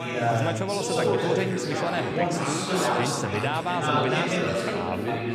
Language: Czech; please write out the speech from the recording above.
Označovalo se tak vytvoření smyšleného textu, jen se vydává za novinářskou zprávu,